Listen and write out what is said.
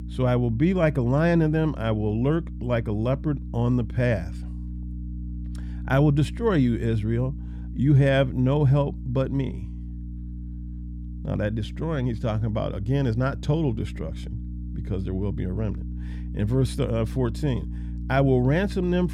So I will be like a lion in them. I will lurk like a leopard on the path. I will destroy you, Israel. You have no help but me. Now, that destroying he's talking about, again, is not total destruction because there will be a remnant. In verse 14, I will ransom them